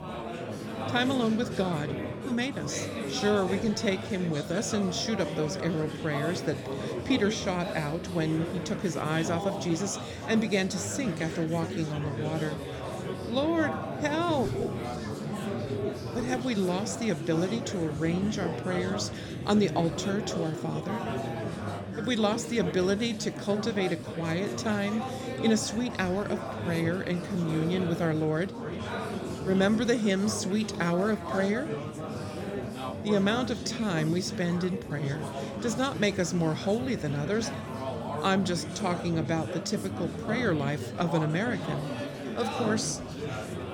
Time alone with God, who made us. Sure, we can take him with us and shoot up those arrow prayers that Peter shot out when he took his eyes off of Jesus and began to sink after walking on the water. Lord, help! But have we lost the ability to arrange our prayers on the altar to our Father? Have we lost the ability to cultivate a quiet time in a sweet hour of prayer and communion with our Lord? Remember the hymn, Sweet Hour of Prayer? The amount of time we spend in prayer does not make us more holy than others. I'm just talking about the typical prayer life of an American. Of course,